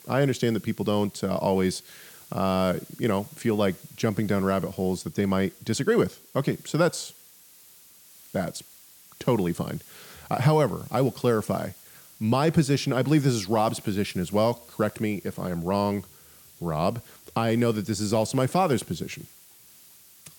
I understand that people don't uh, always, uh, you know, feel like jumping down rabbit holes that they might disagree with. Okay, so that's that's totally fine. Uh, however, I will clarify my position. I believe this is Rob's position as well. Correct me if I am wrong, Rob. I know that this is also my father's position